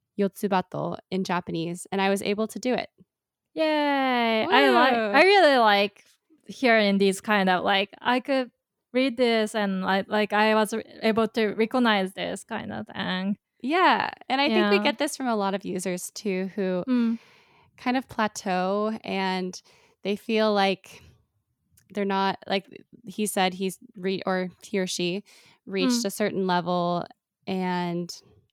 Yotsubato, in Japanese, and I was able to do it. Yay. Oh, yeah. I like I really like hearing these kind of like I could read this and like, like I was able to recognize this kind of thing. Yeah. And I yeah. think we get this from a lot of users too who mm. kind of plateau and they feel like they're not like he said he's re- or he or she reached mm. a certain level and